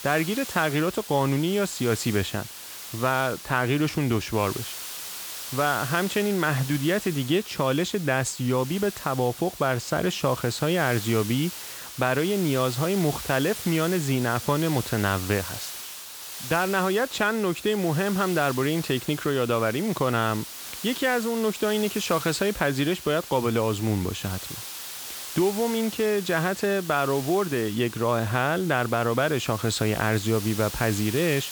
درگیر تغییرات قانونی یا سیاسی بشن و تغییرشون دشوار بشه و همچنین محدودیت دیگه چالش دستیابی به توافق بر سر شاخصهای ارزیابی برای نیازهای مختلف میان زینفان متنوع هستش در نهایت چند نکته مهم هم درباره این تکنیک رو یادآوری میکنم یکی از اون نکته اینه که شاخصهای پذیرش باید قابل آزمون باشه حتما دوم این که جهت برآورد یک راه حل در برابر شاخصهای ارزیابی و پذیرش